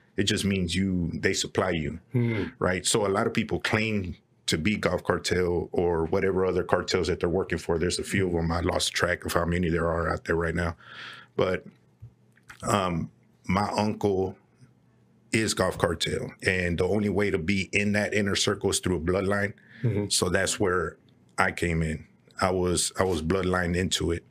It just means you, they supply you. Mm-hmm. Right. So a lot of people claim to be golf cartel or whatever other cartels that they're working for there's a few of them i lost track of how many there are out there right now but um my uncle is golf cartel and the only way to be in that inner circle is through a bloodline mm-hmm. so that's where i came in i was i was bloodlined into it